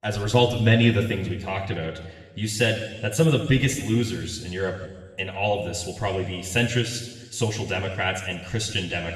as a result of many of the things we talked about you said that some of the biggest losers in europe in all of this, will probably be centrist social democrats and Christian